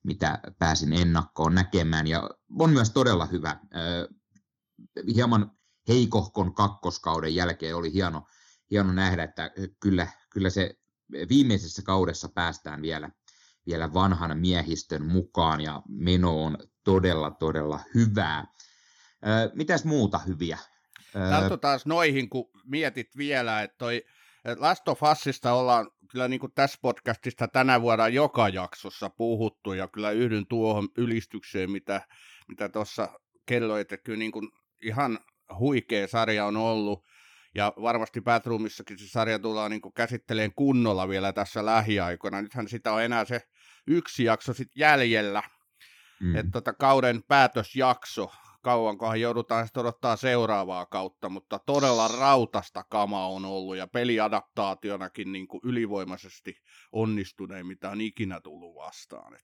mitä pääsin ennakkoon näkemään. Ja on myös todella hyvä. Hieman heikohkon kakkoskauden jälkeen oli hieno, hieno nähdä, että kyllä, kyllä se viimeisessä kaudessa päästään vielä vielä vanhan miehistön mukaan ja menoon. Todella, todella hyvää. Mitäs muuta hyviä? Lähtö taas noihin, kun mietit vielä, että toi Last of Fascista ollaan kyllä niin kuin tässä podcastista tänä vuonna joka jaksossa puhuttu. Ja kyllä yhdyn tuohon ylistykseen, mitä tuossa mitä kelloit, että Kyllä niin kuin ihan huikea sarja on ollut. Ja varmasti Batroomissakin se sarja tullaan niin käsittelemään kunnolla vielä tässä lähiaikoina. Nythän sitä on enää se yksi jakso sitten jäljellä. Mm. että tota, kauden päätösjakso, kauankohan joudutaan sitten odottaa seuraavaa kautta, mutta todella rautasta kama on ollut ja peliadaptaationakin niin kuin ylivoimaisesti onnistuneen, mitä on ikinä tullut vastaan.